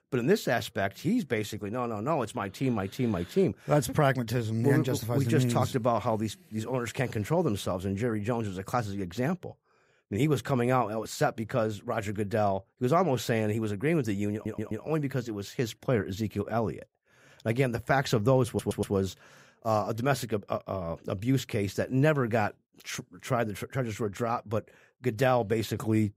But in this aspect, he's basically, no, no, no. It's my team, my team, my team. That's pragmatism. The we the just means. talked about how these, these owners can't control themselves. And Jerry Jones is a classic example. And he was coming out and it was set because Roger Goodell, he was almost saying he was agreeing with the union only because it was his player, Ezekiel Elliott. And again, the facts of those was uh, a domestic uh, uh, abuse case that never got tr- tried, the charges tr- were dropped. But Goodell basically